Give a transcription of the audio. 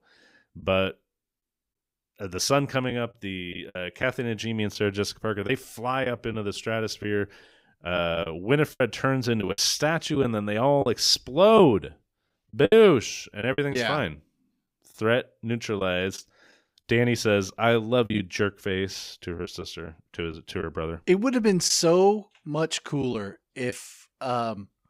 But uh, the sun coming up, the uh, Kathleen and Jimmy and Sarah Jessica Parker, they fly up into the stratosphere. Uh, Winifred turns into a statue and then they all explode. Boosh. And everything's yeah. fine. Threat neutralized. Danny says, I love you, jerk face, to her sister, to his, to her brother. It would have been so much cooler if. Um,